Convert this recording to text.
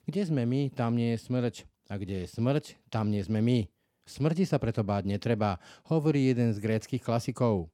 kde sme my, tam nie je smrť, a kde je smrť, tam nie sme my. Smrti sa preto báť netreba, hovorí jeden z gréckých klasikov.